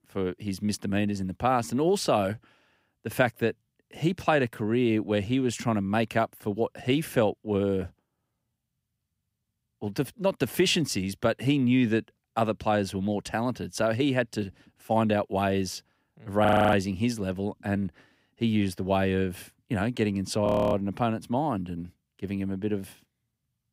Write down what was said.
for his misdemeanours in the past. And also the fact that he played a career where he was trying to make up for what he felt were, well, def- not deficiencies, but he knew that other players were more talented. So he had to find out ways of raising his level. And he used the way of, you know, getting inside an opponent's mind and. Giving him a bit of